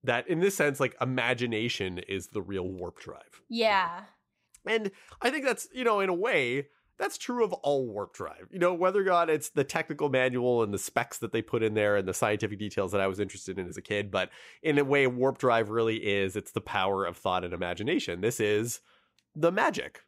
that, in this sense, like imagination is the real warp drive. Yeah. And I think that's, you know, in a way, that's true of all warp drive, you know. Whether or not it's the technical manual and the specs that they put in there, and the scientific details that I was interested in as a kid. But in a way, warp drive really is—it's the power of thought and imagination. This is the magic,